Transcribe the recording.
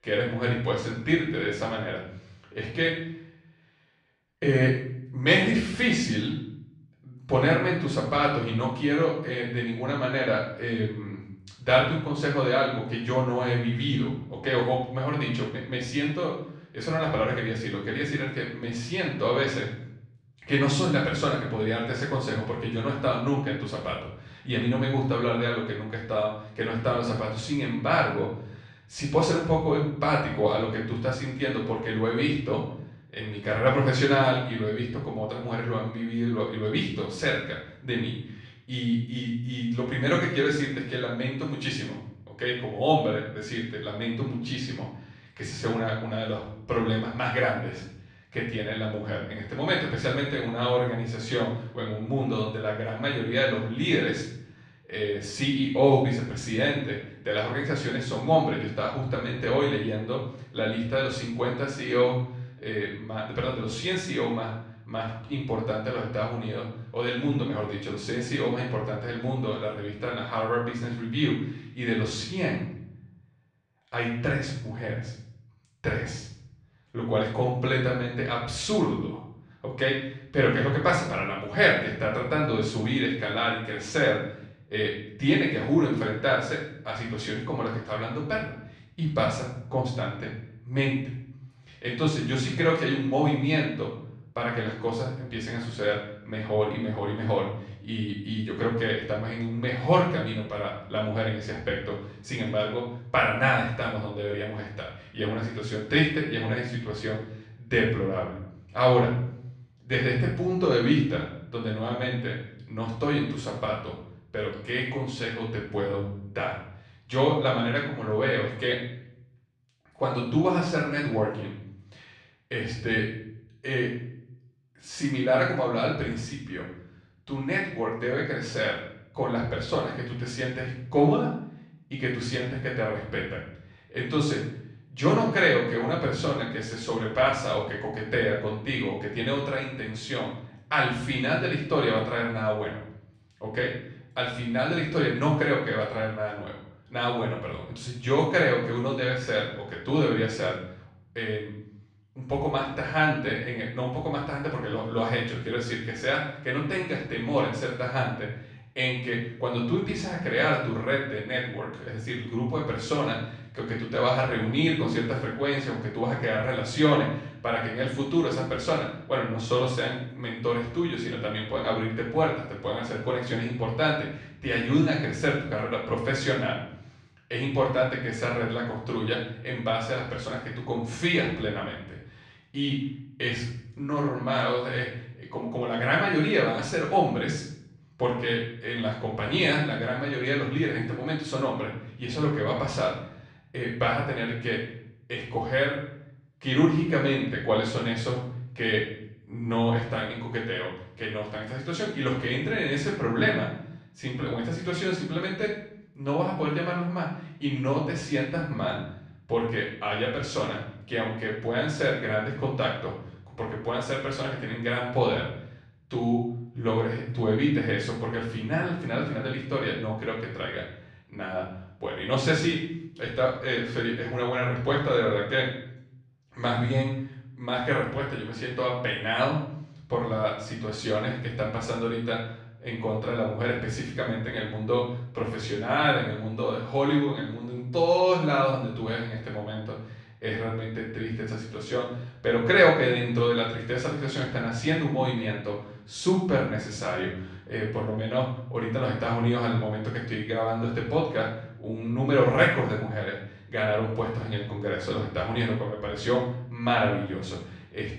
que eres mujer y puedes sentirte de esa manera, es que eh, me es difícil ponerme en tus zapatos y no quiero eh, de ninguna manera eh, darte un consejo de algo que yo no he vivido. ¿okay? O, o mejor dicho, me, me siento, eso no es las palabras que quería decir, lo que quería decir es que me siento a veces que no soy la persona que podría darte ese consejo porque yo no he estado nunca en tu zapato. Y a mí no me gusta hablar de algo que nunca he estado, que no he estado en los zapatos. Sin embargo, si sí puedo ser un poco empático a lo que tú estás sintiendo, porque lo he visto en mi carrera profesional y lo he visto como otras mujeres lo han vivido y lo, y lo he visto cerca de mí. Y, y, y lo primero que quiero decirte es que lamento muchísimo, ¿ok? Como hombre decirte, lamento muchísimo que ese sea uno de los problemas más grandes que tiene la mujer en este momento especialmente en una organización o en un mundo donde la gran mayoría de los líderes eh, CEOs vicepresidentes de las organizaciones son hombres yo estaba justamente hoy leyendo la lista de los 50 CEOs eh, perdón de los 100 CEO más más importantes de los Estados Unidos o del mundo mejor dicho los 100 CEO más importantes del mundo en la revista de la Harvard Business Review y de los 100 hay tres mujeres tres lo cual es completamente absurdo. ¿Ok? Pero ¿qué es lo que pasa? Para la mujer que está tratando de subir, escalar y crecer, eh, tiene que, juro, enfrentarse a situaciones como las que está hablando Perla. Y pasa constantemente. Entonces, yo sí creo que hay un movimiento para que las cosas empiecen a suceder mejor y mejor y mejor y, y yo creo que estamos en un mejor camino para la mujer en ese aspecto sin embargo para nada estamos donde deberíamos estar y es una situación triste y es una situación deplorable ahora desde este punto de vista donde nuevamente no estoy en tus zapatos pero qué consejo te puedo dar yo la manera como lo veo es que cuando tú vas a hacer networking este eh, similar a como hablaba al principio tu network debe crecer con las personas que tú te sientes cómoda y que tú sientes que te respetan entonces yo no creo que una persona que se sobrepasa o que coquetea contigo o que tiene otra intención al final de la historia va a traer nada bueno ok al final de la historia no creo que va a traer nada nuevo nada bueno perdón entonces yo creo que uno debe ser o que tú deberías ser eh, un poco más tajante, en el, no un poco más tajante porque lo, lo has hecho, quiero decir que, seas, que no tengas temor en ser tajante, en que cuando tú empiezas a crear tu red de network, es decir, el grupo de personas con que tú te vas a reunir con cierta frecuencia, con que tú vas a crear relaciones, para que en el futuro esas personas, bueno, no solo sean mentores tuyos, sino también puedan abrirte puertas, te puedan hacer conexiones importantes, te ayuden a crecer tu carrera profesional. Es importante que esa red la construya en base a las personas que tú confías plenamente y es normal, o sea, es, como como la gran mayoría van a ser hombres porque en las compañías la gran mayoría de los líderes en este momento son hombres y eso es lo que va a pasar. Eh, vas a tener que escoger quirúrgicamente cuáles son esos que no están en coqueteo, que no están en esta situación y los que entren en ese problema simple, o en esta situación simplemente no vas a poder llamarlos más y no te sientas mal porque haya personas que aunque puedan ser grandes contactos, porque puedan ser personas que tienen gran poder, tú logres, tú evites eso porque al final, al final, al final de la historia no creo que traiga nada bueno. Y no sé si esta eh, es una buena respuesta, de verdad que más bien, más que respuesta, yo me siento apenado por las situaciones que están pasando ahorita. En contra de la mujer, específicamente en el mundo profesional, en el mundo de Hollywood, en el mundo en todos lados donde tú veas en este momento, es realmente triste esta situación. Pero creo que dentro de la tristeza de la situación están haciendo un movimiento súper necesario. Eh, por lo menos ahorita en los Estados Unidos, al momento que estoy grabando este podcast, un número récord de mujeres ganaron puestos en el Congreso de los Estados Unidos, lo cual me pareció maravilloso.